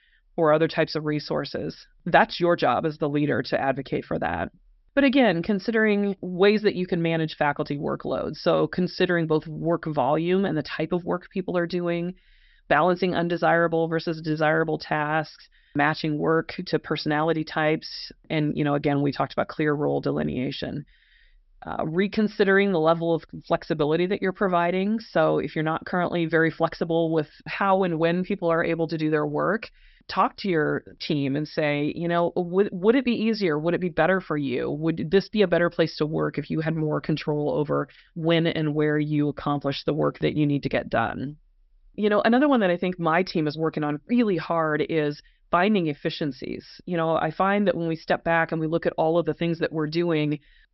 or other types of resources. That's your job as the leader to advocate for that. But again, considering ways that you can manage faculty workloads. So considering both work volume and the type of work people are doing, balancing undesirable versus desirable tasks, matching work to personality types and, you know, again, we talked about clear role delineation, uh, reconsidering the level of flexibility that you're providing. So if you're not currently very flexible with how and when people are able to do their work, Talk to your team and say, you know, would, would it be easier? Would it be better for you? Would this be a better place to work if you had more control over when and where you accomplish the work that you need to get done? You know, another one that I think my team is working on really hard is finding efficiencies. You know, I find that when we step back and we look at all of the things that we're doing,